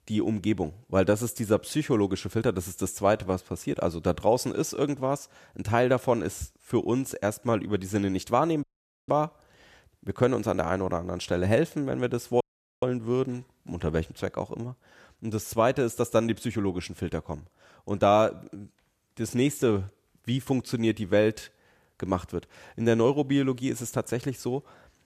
die Umgebung? Weil das ist dieser psychologische Filter, das ist das Zweite, was passiert. Also da draußen ist irgendwas, ein Teil davon ist für uns erstmal über die Sinne nicht wahrnehmbar. Wir können uns an der einen oder anderen Stelle helfen, wenn wir das wollen würden, unter welchem Zweck auch immer. Und das Zweite ist, dass dann die psychologischen Filter kommen. Und da das Nächste, wie funktioniert die Welt gemacht wird. In der Neurobiologie ist es tatsächlich so,